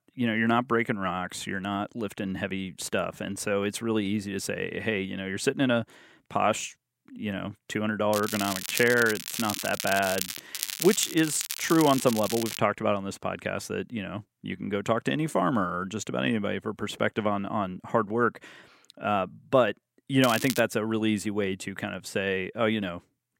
you know, you're not breaking rocks, you're not lifting heavy stuff, and so it's really easy to say, "Hey, you know, you're sitting in a posh, you know, two hundred dollar ergonomic chair. It's not that bad," which is true on some level. We've talked about on this podcast that you know you can go talk to any farmer or just about anybody for perspective on on hard work, uh, but. You know, I think that's a really easy way to kind of say, oh, you know,